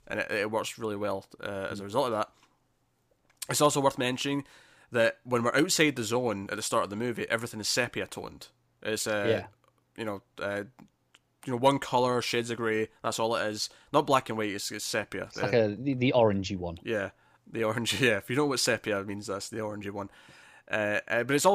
And it, it works really well uh, mm-hmm. as a result of that. It's also worth mentioning. That when we're outside the zone at the start of the movie, everything is sepia toned. It's uh, a yeah. you know, uh, you know, one color, shades of gray. That's all it is. Not black and white. It's, it's sepia, it's uh, like a, the, the orangey one. Yeah, the orangey Yeah, if you know what sepia means, that's the orangey one. Uh, uh, but it's